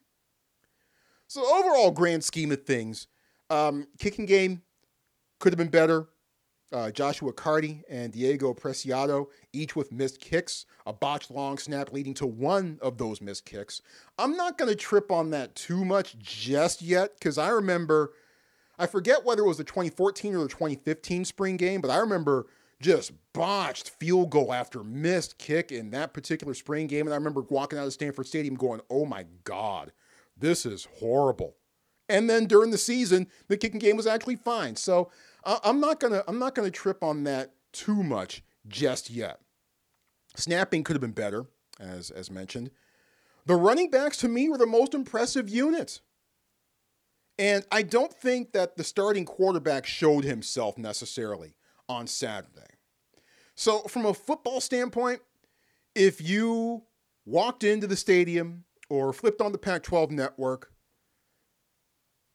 So overall, grand scheme of things, um, kicking game. Could have been better, uh, Joshua Cardi and Diego Preciado, each with missed kicks, a botched long snap leading to one of those missed kicks. I'm not going to trip on that too much just yet because I remember, I forget whether it was the 2014 or the 2015 spring game, but I remember just botched field goal after missed kick in that particular spring game. And I remember walking out of Stanford Stadium going, oh my God, this is horrible. And then during the season, the kicking game was actually fine. So I'm not going to trip on that too much just yet. Snapping could have been better, as, as mentioned. The running backs, to me, were the most impressive units. And I don't think that the starting quarterback showed himself necessarily on Saturday. So, from a football standpoint, if you walked into the stadium or flipped on the Pac 12 network,